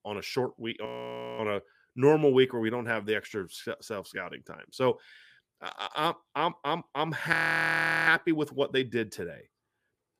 on a short week, on a normal week where we don't have the extra self scouting time." So, I'm I'm I'm I'm happy with what they did today.